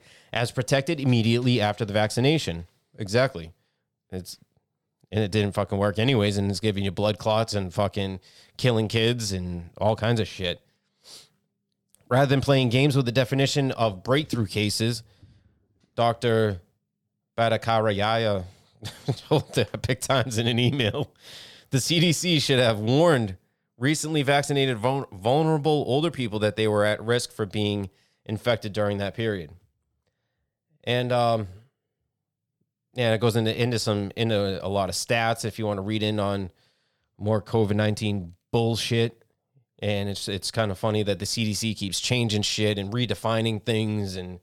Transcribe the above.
as protected immediately after the vaccination. exactly. It's. and it didn't fucking work anyways and it's giving you blood clots and fucking killing kids and all kinds of shit rather than playing games with the definition of breakthrough cases dr bhattakaraya told the pic times in an email the cdc should have warned recently vaccinated vulnerable older people that they were at risk for being infected during that period and um, yeah it goes into into some into a lot of stats if you want to read in on more covid-19 bullshit and it's, it's kind of funny that the cdc keeps changing shit and redefining things and